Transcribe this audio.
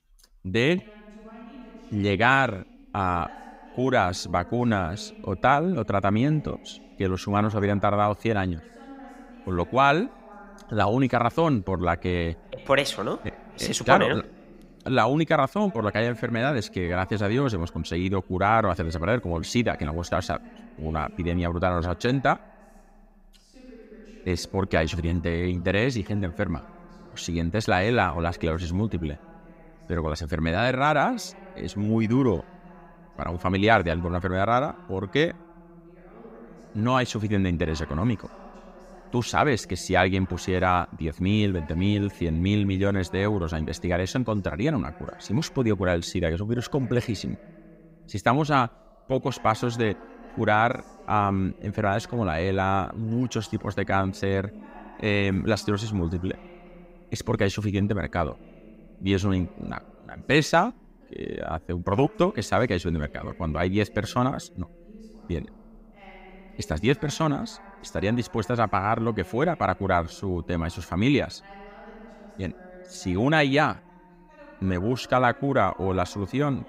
de llegar a curas, vacunas o tal, o tratamientos, que los humanos habrían tardado 100 años. Con lo cual, la única razón por la que... Por eso, ¿no? Eh, eh, se supone, claro, ¿no? La única razón por la que hay enfermedades es que gracias a Dios hemos conseguido curar o hacer desaparecer, como el SIDA, que no gusta una epidemia brutal en los 80, es porque hay suficiente interés y gente enferma. Lo siguiente es la ELA o la esclerosis múltiple. Pero con las enfermedades raras es muy duro para un familiar de alguna enfermedad rara porque no hay suficiente interés económico. Tú sabes que si alguien pusiera 10.000, 20.000, 100.000 millones de euros a investigar eso, encontrarían una cura. Si hemos podido curar el SIDA, que es un virus complejísimo. Si estamos a pocos pasos de curar um, enfermedades como la ELA, muchos tipos de cáncer, eh, la cirrosis múltiple, es porque hay suficiente mercado. Y es una, una, una empresa que hace un producto que sabe que hay suficiente mercado. Cuando hay 10 personas, no. Bien, estas 10 personas. Estarían dispuestas a pagar lo que fuera para curar su tema y sus familias. Bien, si una ya me busca la cura o la solución